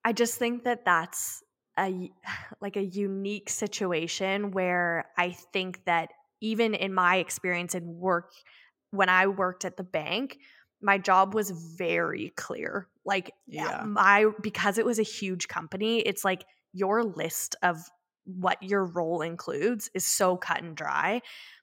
i just think that that's a like a unique situation where i think that even in my experience in work when i worked at the bank my job was very clear like yeah. my because it was a huge company it's like your list of what your role includes is so cut and dry